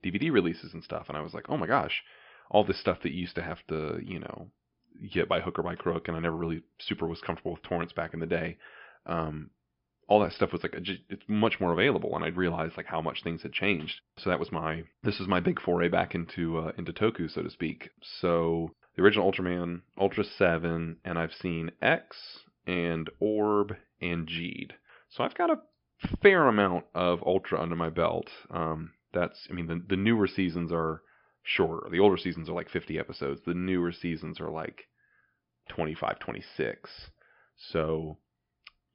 DVD releases and stuff. And I was like, oh my gosh, all this stuff that you used to have to, you know get by hook or by crook, and I never really super was comfortable with torrents back in the day. Um all that stuff was like it's much more available and I'd realized like how much things had changed. So that was my this was my big foray back into uh, into Toku, so to speak. So the original Ultraman, Ultra Seven, and I've seen X and Orb and Geed. So I've got a fair amount of Ultra under my belt. Um that's I mean the the newer seasons are Sure. The older seasons are like 50 episodes. The newer seasons are like 25, 26. So,